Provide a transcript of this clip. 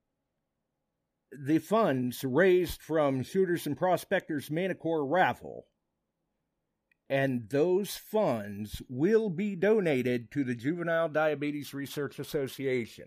the funds raised from shooters and prospectors manicore raffle and those funds will be donated to the juvenile diabetes research